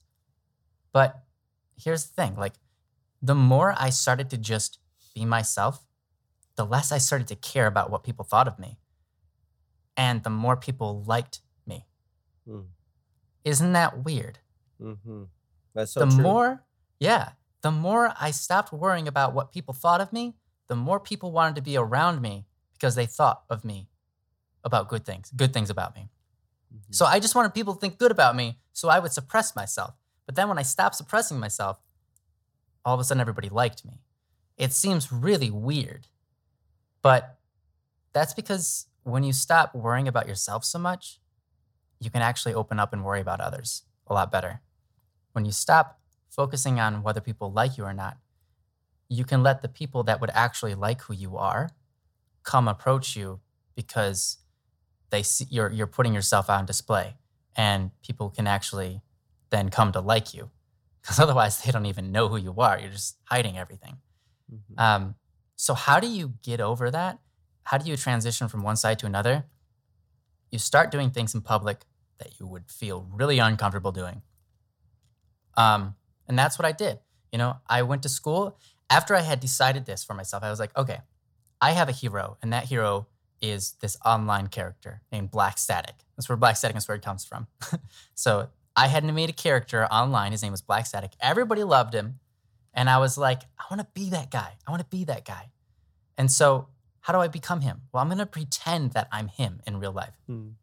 But here's the thing like, the more I started to just be myself, the less I started to care about what people thought of me. And the more people liked me. Mm. Isn't that weird? Mm-hmm. That's so the true. The more, yeah, the more I stopped worrying about what people thought of me. The more people wanted to be around me because they thought of me about good things, good things about me. Mm-hmm. So I just wanted people to think good about me so I would suppress myself. But then when I stopped suppressing myself, all of a sudden everybody liked me. It seems really weird, but that's because when you stop worrying about yourself so much, you can actually open up and worry about others a lot better. When you stop focusing on whether people like you or not, you can let the people that would actually like who you are come approach you because they see you're, you're putting yourself on display and people can actually then come to like you because otherwise they don't even know who you are you're just hiding everything mm-hmm. um, so how do you get over that how do you transition from one side to another you start doing things in public that you would feel really uncomfortable doing um, and that's what i did you know i went to school after I had decided this for myself, I was like, okay. I have a hero, and that hero is this online character named Black Static. That's where Black Static word comes from. so, I had made a character online. His name was Black Static. Everybody loved him, and I was like, I want to be that guy. I want to be that guy. And so, how do I become him? Well, I'm going to pretend that I'm him in real life. Hmm.